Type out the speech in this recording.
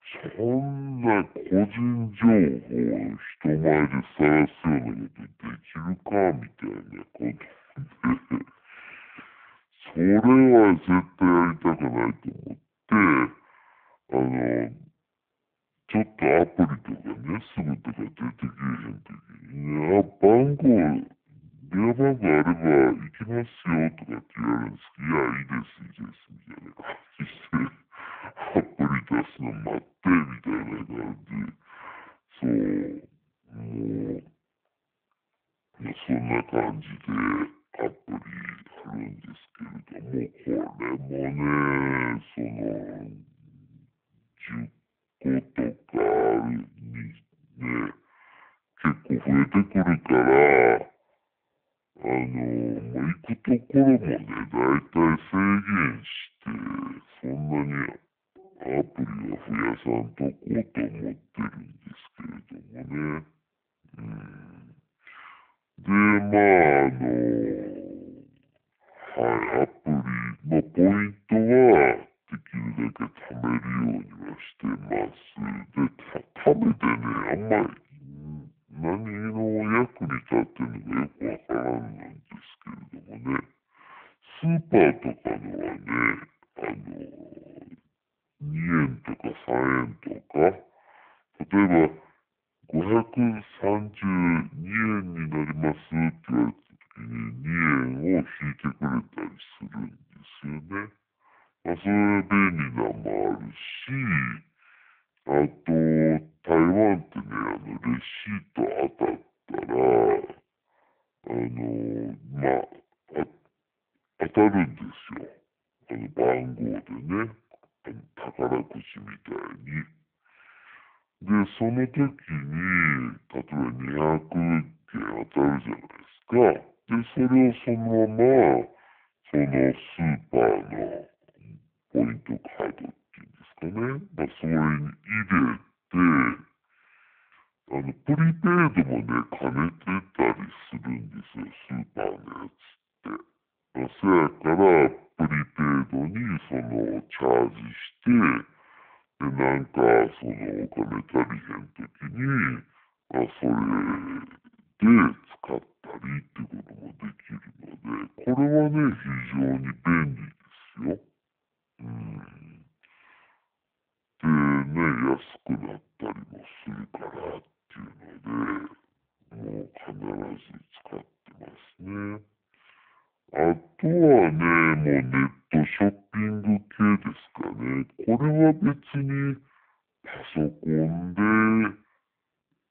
そんな個人情報を人前で晒すようなことできるかみたいなことで、それは絶対やりたくないと思って、あの、ちょっとアプリとかね、すぐとか出てけへん時にね、番号、電話番号あれば行きますよとかって言われるんですけど、いや、いいです、いいです、みたいな感じで、アプリ出すの待って、みたいな感じで、そう、もう、そんな感じでアプリあるんですけれども、これもね、その、10個、個とかあるにね、結構増えてくるからあのもう行くところも、ね、大体制限してそんなにアプリは増やさんとこうと思ってるんですけれどもね。うん、で、まああのはい、アプリ、まあ、ポイントはできるだけ貯めるようにはしてます。で貯めてね、あんまり何の役に立ってるのかよくわからんないんですけれどもね、スーパーとかのはねあの2円とか3円とか、例えば532円になりますって言われたときに2円を引いてくれたりするんですよね。まあ、そういう便利なのもあるし、あと、台湾ってね、あのレシート当たったら、あのまあ、あ当たるんですよ。あの番号でね。宝くじみたいに。で、その時に、例えば200元当たるじゃないですか。で、それをそのまま、そのスーパーのポイントカードっていうんですかね。まあ、それに入れて、あのプリペイドもね、兼ねてたりするんですよ。スーパーのやつって。まあせやからプリペイドにそのチャージして、で、なんかそのお金足りへん時に、まあそれで使ったりっていうこともできるので、これはね、非常に便利ですよ。うん。でね、安くなったりもするからっていうので、もう必ず使ってますね。あとはね、もうネットショッピング系ですかね。これは別にパソコンで